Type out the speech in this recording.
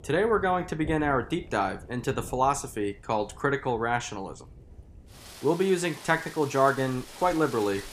Today we're going to begin our deep dive into the philosophy called critical rationalism. We'll be using technical jargon quite liberally,